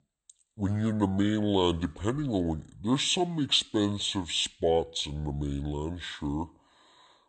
when you're in the mainland, depending on when there's some expensive spots in the mainland, sure,